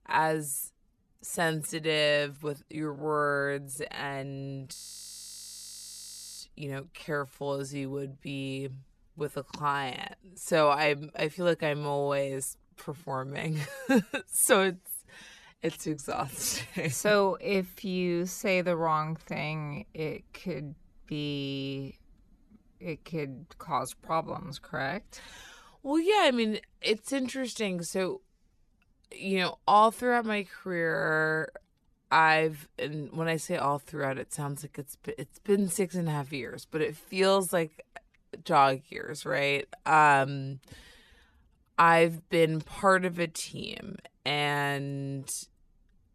as sensitive with your words and you know careful as you would be with a client so i, I feel like i'm always performing so it's it's exhausting so if you say the wrong thing it could be it could cause problems correct well yeah i mean it's interesting so you know all throughout my career i've and when i say all throughout it sounds like it's it's been six and a half years but it feels like dog years right um i've been part of a team and